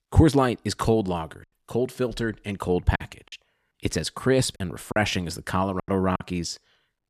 Coors Light is cold lagered, cold filtered, and cold packaged. It's as crisp and refreshing as the Colorado Rockies.